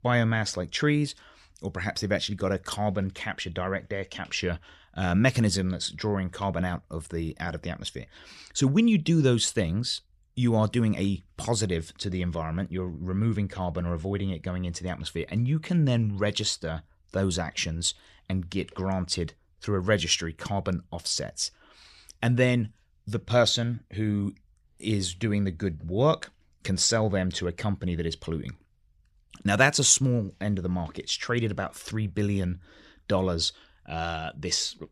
biomass like trees or perhaps they've actually got a carbon capture direct air capture uh, mechanism that's drawing carbon out of the out of the atmosphere so when you do those things you are doing a positive to the environment, you're removing carbon or avoiding it going into the atmosphere, and you can then register those actions and get granted through a registry carbon offsets. And then the person who is doing the good work can sell them to a company that is polluting. Now, that's a small end of the market, it's traded about $3 billion uh, this